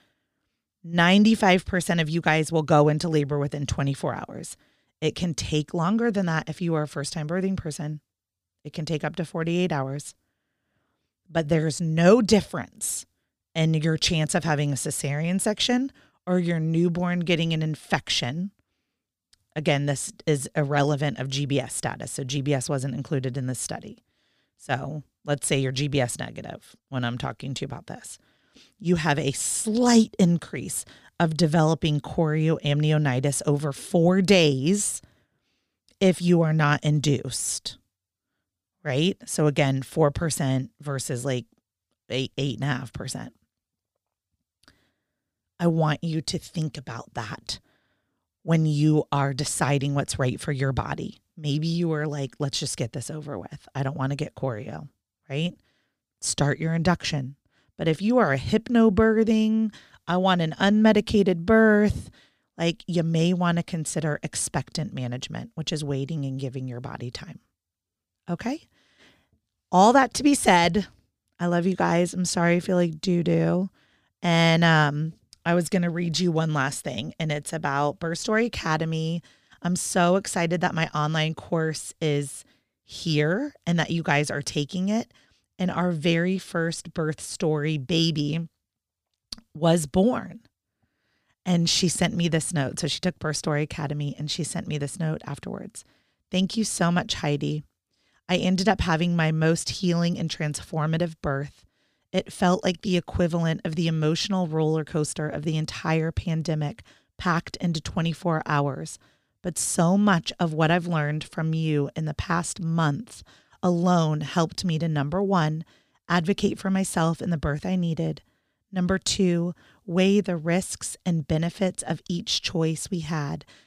95% of you guys will go into labor within 24 hours. It can take longer than that if you are a first time birthing person. It can take up to 48 hours but there's no difference in your chance of having a cesarean section or your newborn getting an infection. Again, this is irrelevant of GBS status, so GBS wasn't included in this study. So let's say you're GBS negative when I'm talking to you about this. You have a slight increase of developing chorioamnionitis over four days if you are not induced. Right. So again, four percent versus like eight eight and a half percent. I want you to think about that when you are deciding what's right for your body. Maybe you are like, let's just get this over with. I don't want to get choreo, right? Start your induction. But if you are a hypnobirthing, I want an unmedicated birth, like you may want to consider expectant management, which is waiting and giving your body time. Okay. All that to be said. I love you guys. I'm sorry I feel like doo doo, and um, I was gonna read you one last thing, and it's about Birth Story Academy. I'm so excited that my online course is here and that you guys are taking it. And our very first Birth Story baby was born, and she sent me this note. So she took Birth Story Academy, and she sent me this note afterwards. Thank you so much, Heidi. I ended up having my most healing and transformative birth. It felt like the equivalent of the emotional roller coaster of the entire pandemic packed into 24 hours. But so much of what I've learned from you in the past month alone helped me to number 1 advocate for myself in the birth I needed, number 2 weigh the risks and benefits of each choice we had,